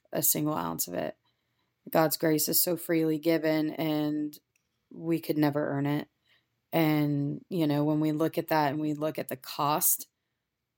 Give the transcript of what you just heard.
a single ounce of it god's grace is so freely given and we could never earn it and you know when we look at that and we look at the cost